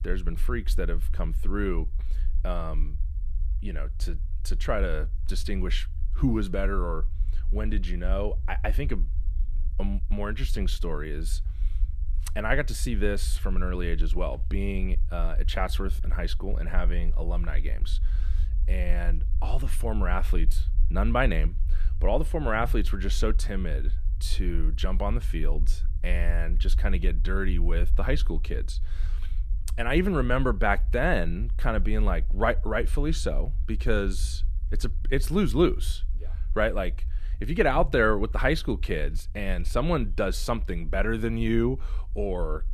there's been freaks that have come through um you know to to try to distinguish who was better or when did you know i, I think a, a more interesting story is and i got to see this from an early age as well being uh at chatsworth in high school and having alumni games and all the former athletes, none by name, but all the former athletes were just so timid to jump on the field and just kind of get dirty with the high school kids. And I even remember back then, kind of being like, right, rightfully so, because it's a it's lose lose, yeah. right? Like if you get out there with the high school kids and someone does something better than you, or